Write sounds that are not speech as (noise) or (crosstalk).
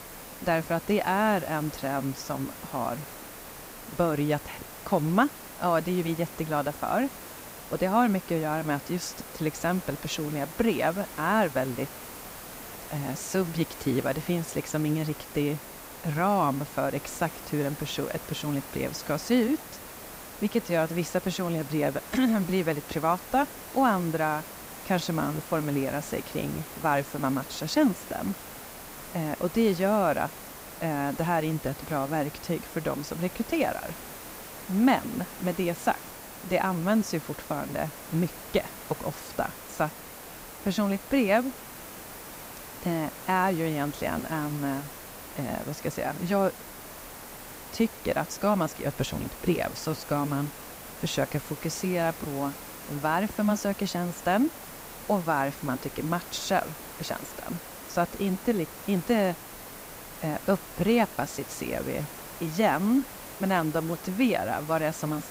Därför att det är en trend som har börjat komma. ja Det är ju vi jätteglada för. och Det har mycket att göra med att just till exempel personliga brev är väldigt eh, subjektiva. Det finns liksom ingen riktig ram för exakt hur en perso- ett personligt brev ska se ut. Vilket gör att vissa personliga brev (coughs) blir väldigt privata och andra kanske man formulerar sig kring varför man matchar tjänsten. Eh, och det gör att det här är inte ett bra verktyg för dem som rekryterar. Men med det sagt, det används ju fortfarande mycket och ofta. Så att personligt brev är ju egentligen en... Vad ska jag säga? Jag tycker att ska man skriva ett personligt brev så ska man försöka fokusera på varför man söker tjänsten och varför man tycker matchar tjänsten. Så att inte... inte upprepa sitt CV igen, men ändå motivera vad, det är som man,